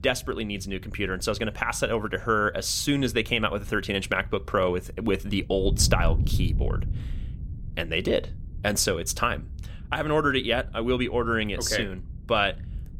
desperately needs a new computer and so i was going to pass that over to her as soon as they came out with a 13-inch macbook pro with, with the old style keyboard and they did and so it's time i haven't ordered it yet i will be ordering it okay. soon but